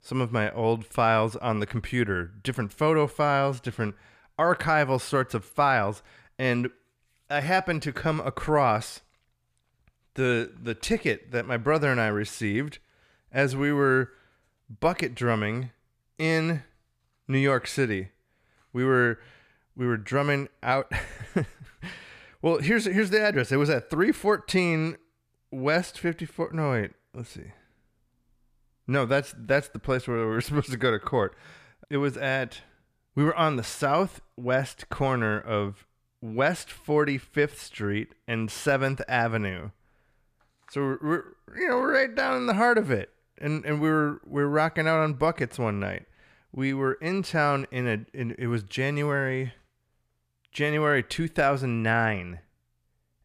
some of my old files on the computer, different photo files, different archival sorts of files, and I happened to come across the the ticket that my brother and I received as we were bucket drumming. In New York City, we were we were drumming out. well, here's here's the address. It was at three fourteen West Fifty Four. No wait, let's see. No, that's that's the place where we were supposed to go to court. It was at we were on the southwest corner of West Forty Fifth Street and Seventh Avenue. So we're, we're you know we're right down in the heart of it. And and we were we were rocking out on buckets one night. We were in town in a. In, it was January, January two thousand